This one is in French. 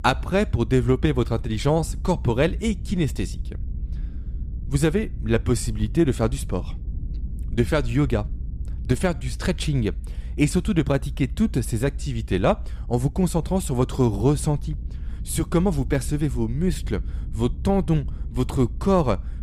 après pour développer votre intelligence corporelle et kinesthésique vous avez la possibilité de faire du sport de faire du yoga de faire du stretching et surtout de pratiquer toutes ces activités-là en vous concentrant sur votre ressenti sur comment vous percevez vos muscles vos tendons votre corps